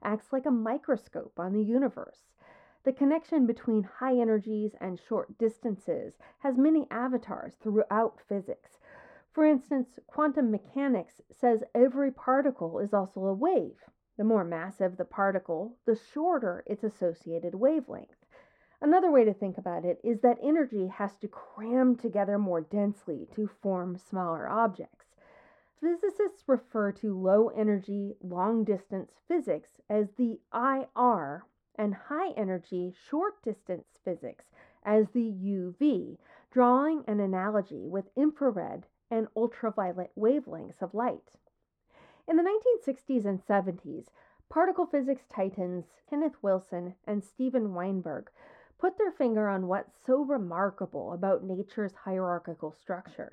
acts like a microscope on the universe. The connection between high energies and short distances has many avatars throughout physics. For instance, quantum mechanics says every particle is also a wave. The more massive the particle, the shorter its associated wavelength. Another way to think about it is that energy has to cram together more densely to form smaller objects. Physicists refer to low energy, long distance physics as the IR and high energy, short distance physics as the UV, drawing an analogy with infrared and ultraviolet wavelengths of light. In the 1960s and 70s, Particle physics titans Kenneth Wilson and Steven Weinberg put their finger on what's so remarkable about nature's hierarchical